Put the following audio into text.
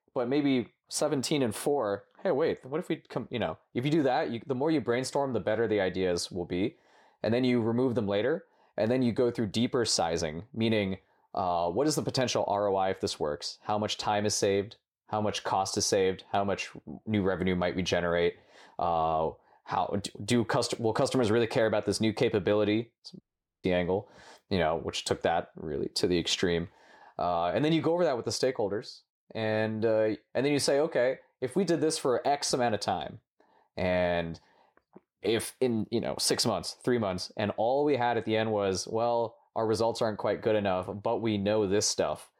but maybe 17 and four hey wait what if we come you know if you do that you, the more you brainstorm the better the ideas will be and then you remove them later and then you go through deeper sizing meaning uh, what is the potential ROI if this works? How much time is saved? How much cost is saved? How much new revenue might we generate? Uh, how do, do custo- will customers really care about this new capability? It's angle, you know, which took that really to the extreme. Uh, and then you go over that with the stakeholders, and uh, and then you say, okay, if we did this for X amount of time, and if in you know six months, three months, and all we had at the end was well our results aren't quite good enough but we know this stuff